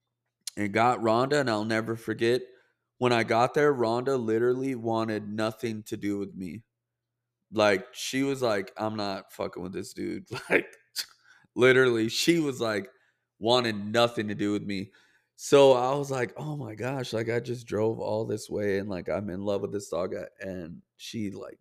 and got Rhonda and I'll never forget when I got there, Rhonda literally wanted nothing to do with me. Like she was like, I'm not fucking with this dude. Like literally she was like wanted nothing to do with me. So I was like, oh my gosh, like I just drove all this way and like I'm in love with this saga and she